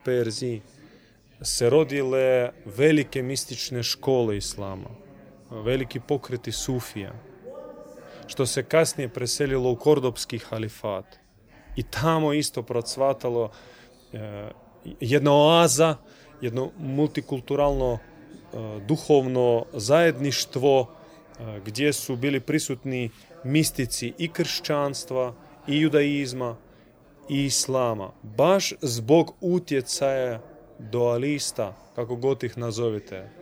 Perziji, se rodile velike mistične škole Islama, veliki pokreti Sufija, što se kasnije preselilo u kordopski halifat. I tamo isto procvatalo jedna oaza, jedno multikulturalno duhovno zajedništvo, gdje su bili prisutni mistici i kršćanstva, i judaizma, i islama. Baš zbog utjecaja dualista, kako god ih nazovite,